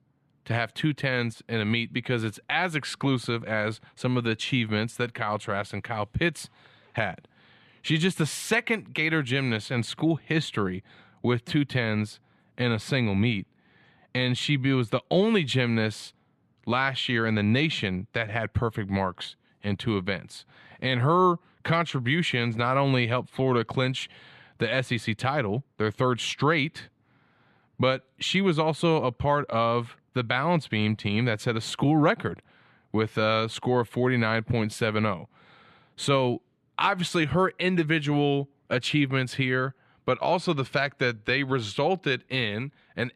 to have two tens in a meet because it's as exclusive as some of the achievements that kyle trask and kyle pitts had she's just the second gator gymnast in school history with two tens in a single meet and she was the only gymnast last year in the nation that had perfect marks in two events and her contributions not only helped florida clinch the sec title their third straight but she was also a part of the balance beam team that set a school record with a score of 49.70 so obviously her individual achievements here but also the fact that they resulted in an